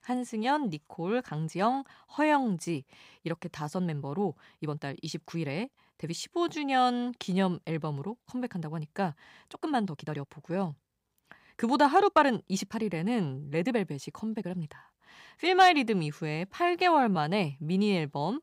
한승연, 니콜, 강지영, 허영지. 이렇게 다섯 멤버로 이번 달 29일에 데뷔 15주년 기념 앨범으로 컴백한다고 하니까 조금만 더 기다려보고요. 그보다 하루 빠른 28일에는 레드벨벳이 컴백을 합니다. 필 마이 리듬 이후에 8개월 만에 미니 앨범